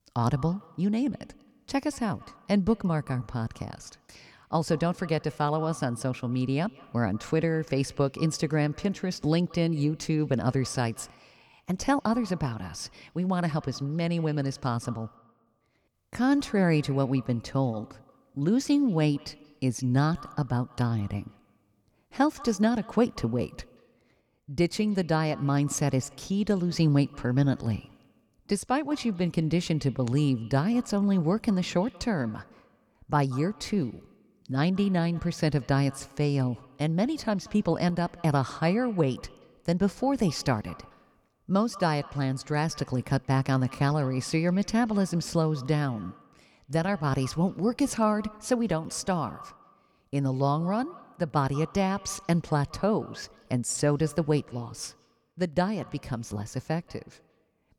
audible you name it Check us out and bookmark our podcast. Also, don't forget to follow us on social media. We're on Twitter, Facebook, Instagram, Pinterest, LinkedIn, YouTube, and other sites. And tell others about us. We want to help as many women as possible. Contrary to what we've been told, losing weight is not about dieting. Health does not equate to weight. Ditching the diet mindset is key to losing weight permanently. Despite what you've been conditioned to believe, diets only work in the short term. By year two, 99% of diets fail, and many times people end up at a higher weight than before they started. Most diet plans drastically cut back on the calories so your metabolism slows down. Then our bodies won't work as hard so we don't starve. In the long run, the body adapts and plateaus, and so does the weight loss. The diet becomes less effective.